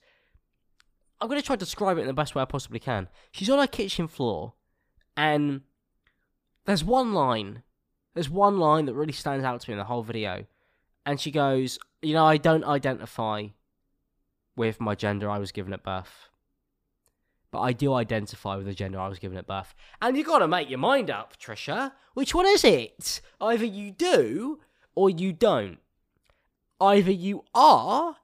I'm going to try to describe it in the best way I possibly can. She's on her kitchen floor, and there's one line. There's one line that really stands out to me in the whole video. And she goes, You know, I don't identify with my gender I was given at birth. But I do identify with the gender I was given at birth. And you've got to make your mind up, Trisha. Which one is it? Either you do or you don't. Either you are